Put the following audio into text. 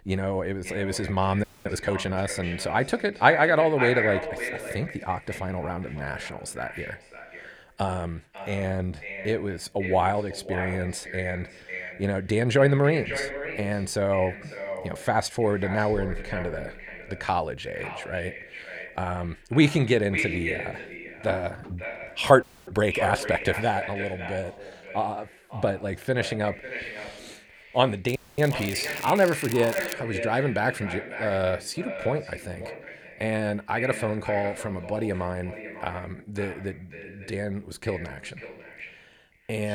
You know, it was it was his mom that was coaching us, and so I took it. I, I got all the way to like I, th- I think the octa final round of nationals that year, um, and it was a wild experience. And you know, Dan joined the Marines, and so you know, fast forward, to now we're in kind of the the college age, right? Um, we can get into the uh, the heartbreak aspect of that in a little bit, uh, but like finishing up. On the Dan piece, I'll never forget. I was driving back from uh, Cedar Point, I think, and I got a phone call from a buddy of mine um, that that Dan was killed in action.